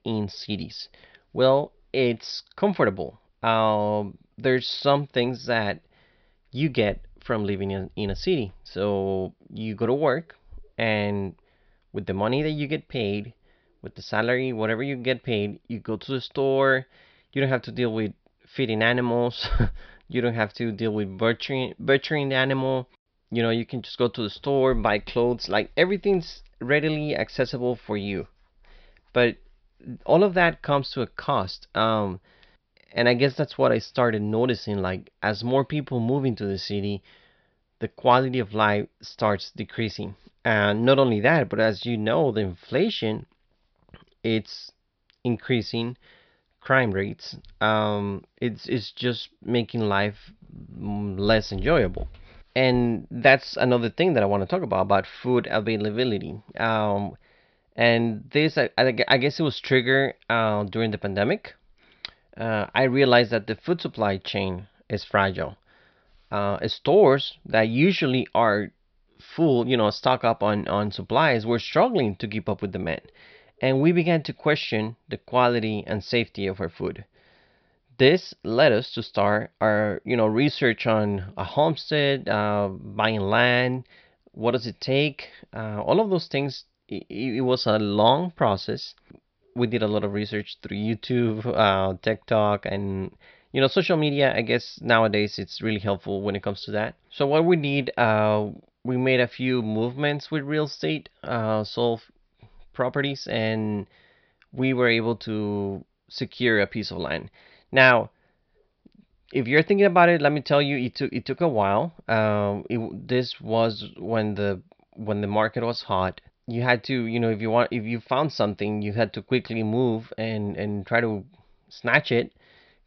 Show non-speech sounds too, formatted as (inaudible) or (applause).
in cities well it's comfortable uh, there's some things that you get from living in, in a city. So you go to work and with the money that you get paid, with the salary, whatever you get paid, you go to the store. You don't have to deal with feeding animals. (laughs) you don't have to deal with butchering, butchering the animal. You know, you can just go to the store, buy clothes, like everything's readily accessible for you. But all of that comes to a cost. Um and I guess that's what I started noticing. Like as more people move into the city, the quality of life starts decreasing. And not only that, but as you know, the inflation, it's increasing crime rates. Um, it's, it's just making life less enjoyable. And that's another thing that I wanna talk about, about food availability. Um, and this, I, I guess it was triggered uh, during the pandemic. Uh, i realized that the food supply chain is fragile uh, stores that usually are full you know stock up on, on supplies were struggling to keep up with demand and we began to question the quality and safety of our food this led us to start our you know research on a homestead uh, buying land what does it take uh, all of those things it, it was a long process we did a lot of research through YouTube, uh, tech talk and you know social media. I guess nowadays it's really helpful when it comes to that. So what we did, uh, we made a few movements with real estate, uh, solve properties, and we were able to secure a piece of land. Now, if you're thinking about it, let me tell you, it took, it took a while. Uh, it, this was when the when the market was hot you had to you know if you want if you found something you had to quickly move and, and try to snatch it